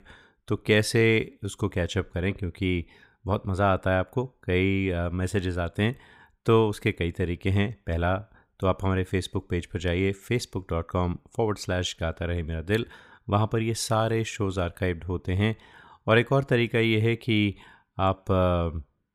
तो कैसे उसको कैचअप करें क्योंकि बहुत मज़ा आता है आपको कई मैसेजेस आते हैं तो उसके कई तरीके हैं पहला तो आप हमारे फेसबुक पेज पर जाइए Facebook dot com forward slash गाता रहे मेरा दिल वहाँ पर ये सारे शोज़ आर्काइव्ड होते हैं और एक और तरीका ये है कि आप